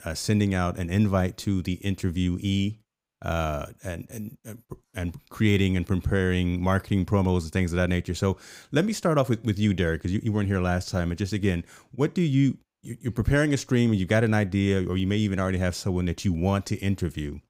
uh, sending out an invite to the interviewee uh and, and and creating and preparing marketing promos and things of that nature so let me start off with, with you derek because you, you weren't here last time And just again what do you you're preparing a stream and you've got an idea or you may even already have someone that you want to interview sure.